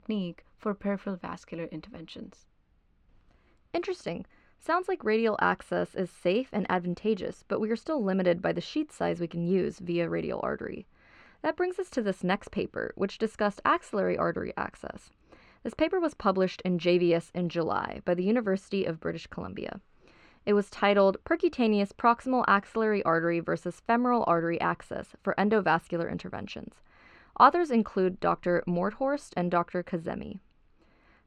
for peripheral vascular interventions. Interesting. Sounds like radial access is safe and advantageous, but we are still limited by the sheet size we can use via radial artery. That brings us to this next paper, which discussed axillary artery access. This paper was published in JVS in July by the University of British Columbia. It was titled "Percutaneous Proximal Axillary Artery Versus Femoral Artery Access for Endovascular Interventions." Authors include Dr. Mordhorst and Dr. Kazemi.